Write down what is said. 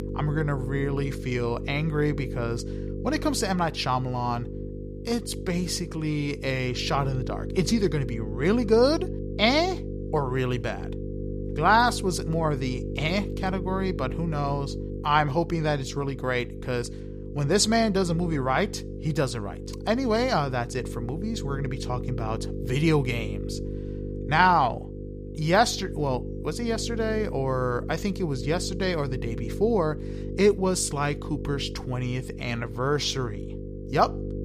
I'm going to really feel angry. Because when it comes to M. Night Shyamalan, it's basically a shot in the dark. It's either going to be really good, eh, or really bad. Glass was more of the eh category, but who knows? I'm hoping that it's really great because when this man does a movie right, he does it right. Anyway, uh, that's it for movies. We're going to be talking about video games. Now, yesterday, well, was it yesterday? Or I think it was yesterday or the day before. It was Sly Cooper's 20th anniversary. Yep.